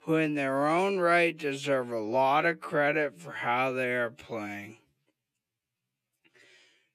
who in their own right deserve a lot of credit for how they are playing.